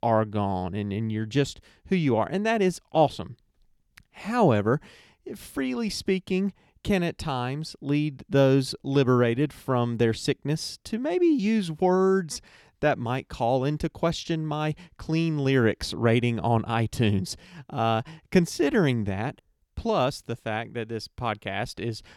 are gone and, and you're just who you are. And that is awesome. However, freely speaking can at times lead those liberated from their sickness to maybe use words that might call into question my clean lyrics rating on iTunes. Uh, considering that, Plus, the fact that this podcast is